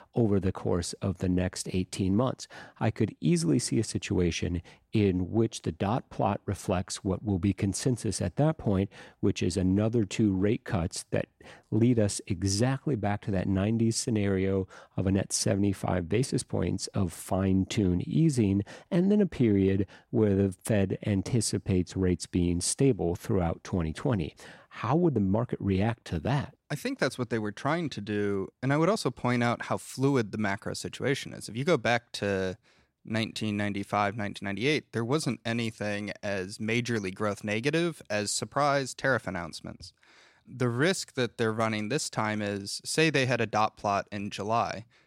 over the course of the next 18 months. I could easily see a situation in which the dot plot reflects what will be consensus at that point, which is another two. Rate cuts that lead us exactly back to that 90s scenario of a net 75 basis points of fine tuned easing, and then a period where the Fed anticipates rates being stable throughout 2020. How would the market react to that? I think that's what they were trying to do. And I would also point out how fluid the macro situation is. If you go back to 1995, 1998, there wasn't anything as majorly growth negative as surprise tariff announcements. The risk that they're running this time is, say, they had a dot plot in July.